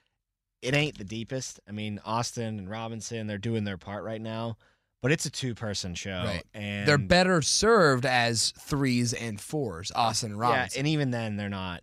it ain't the deepest. I mean, Austin and Robinson, they're doing their part right now. But it's a two-person show, right. and they're better served as threes and fours, Austin and Robinson. Yeah, and even then, they're not